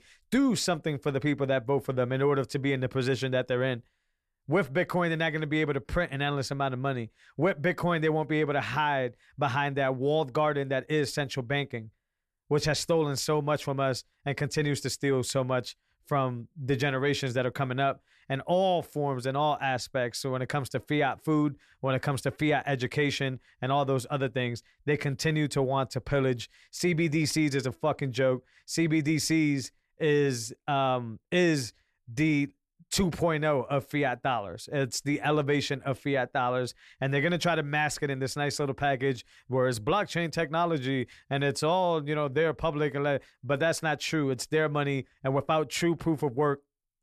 do something for the people that vote for them in order to be in the position that they're in with bitcoin they're not going to be able to print an endless amount of money with bitcoin they won't be able to hide behind that walled garden that is central banking which has stolen so much from us and continues to steal so much from the generations that are coming up in all forms and all aspects so when it comes to fiat food when it comes to fiat education and all those other things they continue to want to pillage cbdc's is a fucking joke cbdc's is um, is the 2.0 of fiat dollars it's the elevation of fiat dollars and they're going to try to mask it in this nice little package whereas blockchain technology and it's all you know their public but that's not true it's their money and without true proof of work